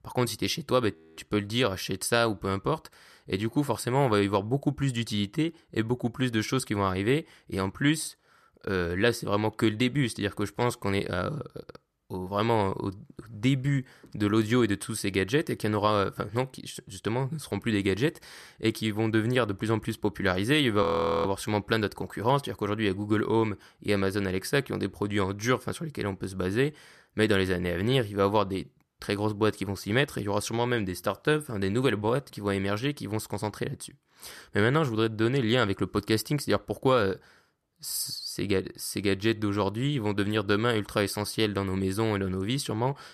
Par contre, si t'es chez toi, bah tu peux le dire, achète ça, ou peu importe, et du coup, forcément, on va y voir beaucoup plus d'utilité, et beaucoup plus de choses qui vont arriver, et en plus, euh, là, c'est vraiment que le début, c'est-à-dire que je pense qu'on est à vraiment au début de l'audio et de tous ces gadgets et qu'il y en aura, enfin non, qui justement ne seront plus des gadgets et qui vont devenir de plus en plus popularisés. Il va y avoir sûrement plein d'autres concurrents. C'est-à-dire qu'aujourd'hui il y a Google Home et Amazon Alexa qui ont des produits en dur enfin, sur lesquels on peut se baser, mais dans les années à venir, il va y avoir des très grosses boîtes qui vont s'y mettre. Et il y aura sûrement même des startups, hein, des nouvelles boîtes qui vont émerger, qui vont se concentrer là-dessus. Mais maintenant, je voudrais te donner le lien avec le podcasting, c'est-à-dire pourquoi... Euh, ces gadgets d'aujourd'hui vont devenir demain ultra essentiels dans nos maisons et dans nos vies sûrement.